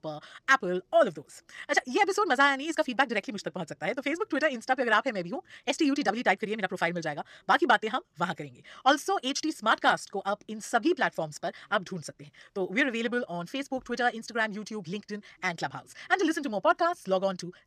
Apple, all of those. अच्छा ये episode मजा आया नहीं इसका feedback directly मुझ तक पहुंच सकता है तो Facebook, Twitter, Insta पे अगर आप हैं मैं भी हूं S T U T W type करिए मेरा प्रोफाइल मिल जाएगा बाकी बातें हम वहां करेंगे also H T smart cast को आप इन सभी प्लेटफॉर्म्स पर आप ढूंढ सकते हैं तो we are available on Facebook Twitter Instagram YouTube LinkedIn in and club house and to listen to more podcast log on to